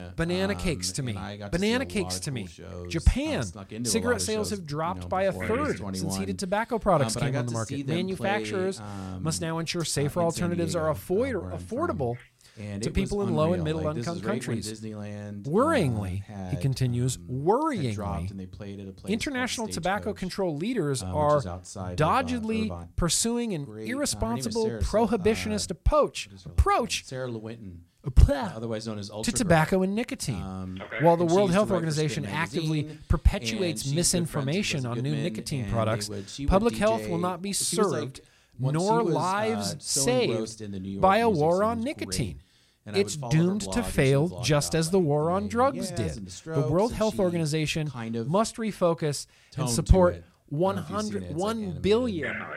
banana cakes to me. Banana cakes to me. Japan, cigarette sales have dropped by a third since heated tobacco products came on the market. Manufacturers must now ensure safer alternatives are afford- affordable to people in low and middle income countries. Worryingly, he continues, worryingly, international tobacco control leaders are doggedly pursuing an irresponsible prohibitionist approach, approach- to tobacco and nicotine. While the World Health Organization actively perpetuates misinformation on new nicotine products, public health will not be served nor lives saved by a war on nicotine. It's doomed to fail just as the war on drugs did. The World Health Organization must refocus and support 100, 1 billion